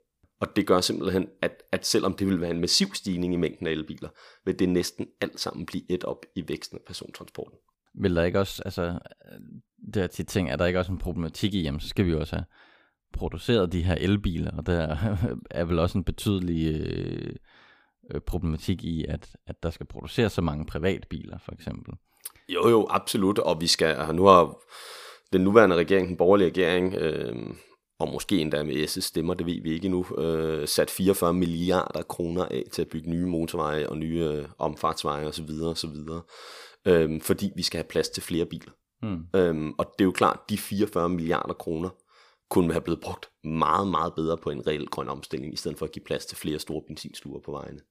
Og det gør simpelthen, at, at selvom det vil være en massiv stigning i mængden af elbiler, vil det næsten alt sammen blive et op i væksten af persontransporten. Men der ikke også, altså, det er tit er der ikke også en problematik i, jamen, så skal vi også have produceret de her elbiler, og der er vel også en betydelig øh, problematik i, at, at der skal producere så mange privatbiler, for eksempel. Jo, jo, absolut, og vi skal, nu har den nuværende regering, den borgerlige regering, øh, og måske endda med SS stemmer, det ved vi ikke endnu, øh, sat 44 milliarder kroner af til at bygge nye motorveje og nye øh, omfartsveje osv. Så videre, og så videre, øh, fordi vi skal have plads til flere biler. Mm. Øh, og det er jo klart, de 44 milliarder kroner kunne have blevet brugt meget, meget bedre på en reel grøn omstilling, i stedet for at give plads til flere store benzinstuer på vejene.